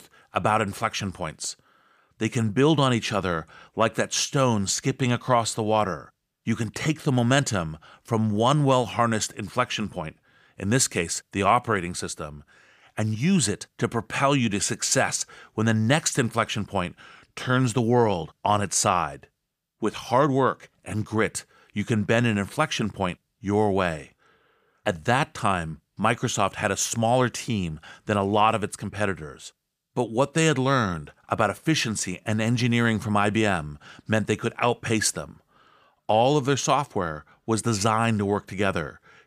about inflection points. They can build on each other like that stone skipping across the water. You can take the momentum from one well-harnessed inflection point in this case, the operating system, and use it to propel you to success when the next inflection point turns the world on its side. With hard work and grit, you can bend an inflection point your way. At that time, Microsoft had a smaller team than a lot of its competitors. But what they had learned about efficiency and engineering from IBM meant they could outpace them. All of their software was designed to work together.